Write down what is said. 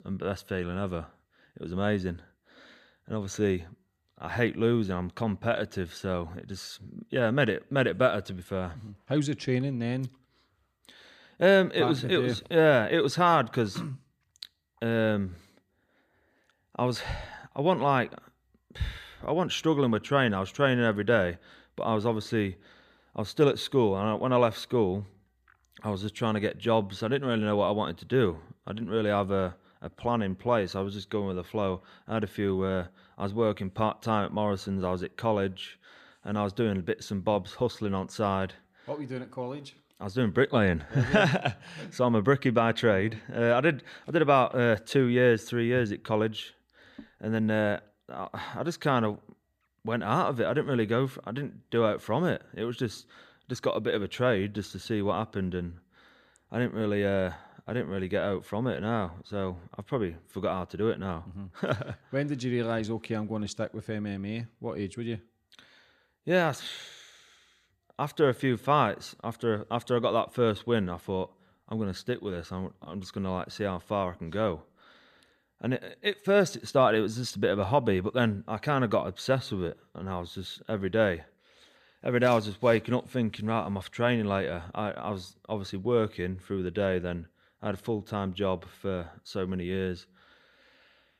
best feeling ever it was amazing and obviously i hate losing i'm competitive so it just yeah made it made it better to be fair mm-hmm. how's the training then um it right, was it do. was yeah it was hard cuz um i was i wasn't like i wasn't struggling with training i was training every day but i was obviously I was still at school, and when I left school, I was just trying to get jobs. I didn't really know what I wanted to do. I didn't really have a, a plan in place. I was just going with the flow. I had a few. Uh, I was working part time at Morrison's. I was at college, and I was doing bits and bobs, hustling on side. What were you doing at college? I was doing bricklaying. Oh, yeah. so I'm a brickie by trade. Uh, I did I did about uh, two years, three years at college, and then uh, I just kind of went out of it I didn't really go for, I didn't do out from it it was just just got a bit of a trade just to see what happened and I didn't really uh I didn't really get out from it now so I've probably forgot how to do it now mm-hmm. when did you realize okay I'm going to stick with MMA what age were you yeah after a few fights after after I got that first win I thought I'm going to stick with this I'm, I'm just going to like see how far I can go and at it, it first it started. It was just a bit of a hobby, but then I kind of got obsessed with it, and I was just every day, every day I was just waking up thinking, right, I'm off training later. I, I was obviously working through the day. Then I had a full-time job for so many years,